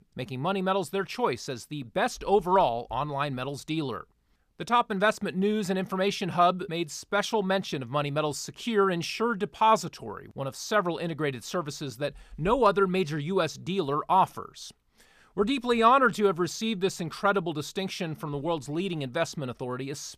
making Money Metals their choice as the best overall online metals dealer. The top investment news and information hub made special mention of Money Metals' secure insured depository, one of several integrated services that no other major U.S. dealer offers. We're deeply honored to have received this incredible distinction from the world's leading investment authority,